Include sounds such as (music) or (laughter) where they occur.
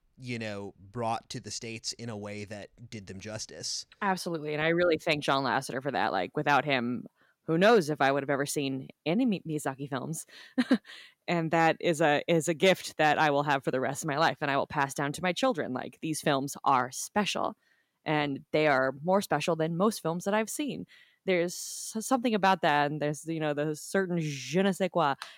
you know brought to the states in a way that did them justice absolutely and i really thank john lasseter for that like without him who knows if I would have ever seen any Miyazaki films? (laughs) and that is a, is a gift that I will have for the rest of my life and I will pass down to my children. Like these films are special and they are more special than most films that I've seen. There's something about that and there's, you know, the certain je ne sais quoi